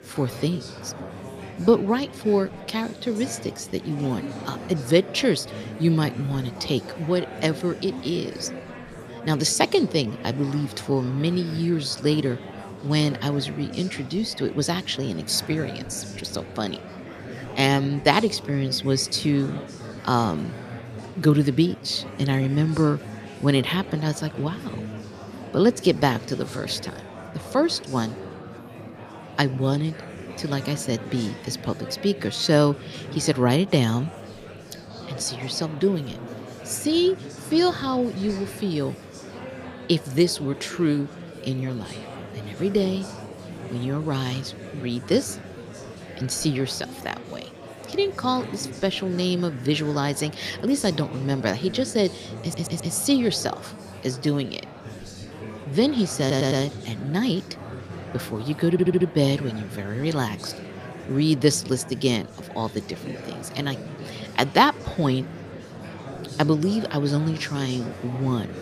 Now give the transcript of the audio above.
for things. But write for characteristics that you want, uh, adventures you might want to take, whatever it is. Now, the second thing I believed for many years later when I was reintroduced to it was actually an experience, which was so funny. And that experience was to um, go to the beach. And I remember when it happened, I was like, wow. But let's get back to the first time. The first one I wanted. To, like I said, be this public speaker. So he said, write it down and see yourself doing it. See, feel how you will feel if this were true in your life. And every day when you arise, read this and see yourself that way. He didn't call it the special name of visualizing. At least I don't remember that. He just said, see yourself as doing it. Then he said, at night, before you go to bed, when you're very relaxed, read this list again of all the different things. And I, at that point, I believe I was only trying one